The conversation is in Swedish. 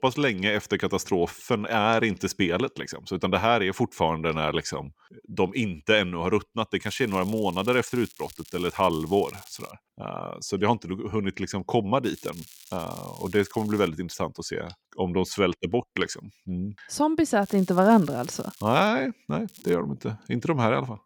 länge efter katastrofen är inte spelet. Liksom. Så, utan det här är fortfarande när liksom, de inte ännu har ruttnat. Det kanske är några månader efter utbrottet eller ett halvår. Uh, så det har inte hunnit liksom, komma dit än. Uh, och det kommer bli väldigt intressant att se om de svälter bort. Liksom. Mm. Zombies äter inte varandra alltså? Nej, nej, det gör de inte. Inte de här i alla fall.